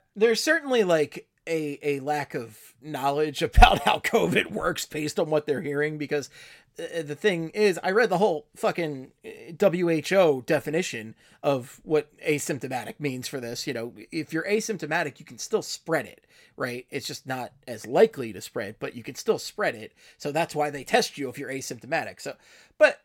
There's certainly like. A, a lack of knowledge about how COVID works based on what they're hearing because uh, the thing is, I read the whole fucking WHO definition of what asymptomatic means for this. You know, if you're asymptomatic, you can still spread it, right? It's just not as likely to spread, but you can still spread it. So that's why they test you if you're asymptomatic. So, but